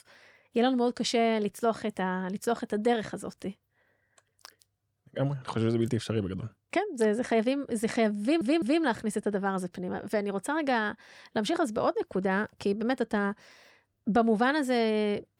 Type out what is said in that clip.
יהיה לנו מאוד קשה לצלוח את ה... לצלוח את הדרך הזאת. לגמרי, אני חושבת שזה בלתי אפשרי בגדול. כן, זה חייבים, זה חייבים להכניס את הדבר הזה פנימה. ואני רוצה רגע להמשיך אז בעוד נקודה, כי באמת אתה... במובן הזה,